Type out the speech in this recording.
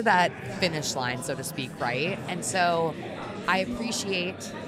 that finish line, so to speak, right? And so I appreciate